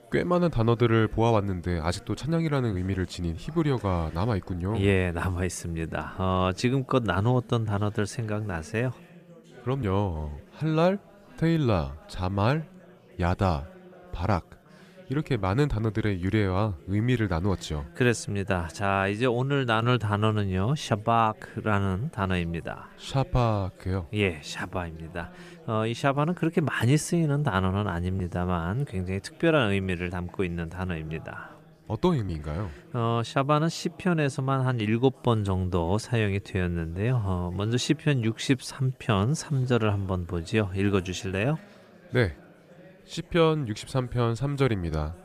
꽤 많은 단어들을 보아왔는데 아직도 찬양이라는 의미를 지닌 히브리어가 남아 있군요. 예 남아 있습니다. 어, 지금껏 나누었던 단어들 생각나세요? 그럼요. 할랄 테일라 자말 야다 바락 이렇게 많은 단어들의 유래와 의미를 나누었죠. 그렇습니다. 자, 이제 오늘 나눌 단어는요. 솨박이라는 단어입니다. 솨파크요? 샤바... 예, 샤바입니다. 어, 이 샤바는 그렇게 많이 쓰이는 단어는 아닙니다만 굉장히 특별한 의미를 담고 있는 단어입니다. 어떤 의미인가요? 어, 샤바는 시편에서만 한 7번 정도 사용이 되었는데요. 어, 먼저 시편 63편 3절을 한번 보지요. 읽어 주실래요? 네. 시편 63편 3절입니다.